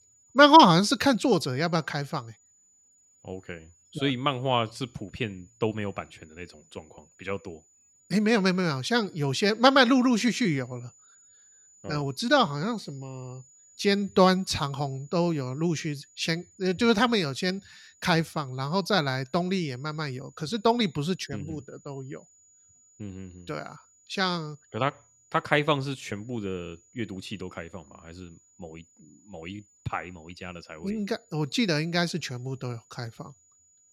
？漫画好像是看作者要不要开放、欸、，o、okay, k 所以漫画是普遍都没有版权的那种状况、嗯、比较多。哎、欸，没有没有没有，像有些慢慢陆陆续续有了、嗯，呃，我知道好像什么尖端、长虹都有陆续先，呃，就是他们有先开放，然后再来东力也慢慢有，可是东力不是全部的都有。嗯嗯嗯嗯，对啊，像可它它开放是全部的阅读器都开放吗？还是某一某一台某一家的才会？应该我记得应该是全部都有开放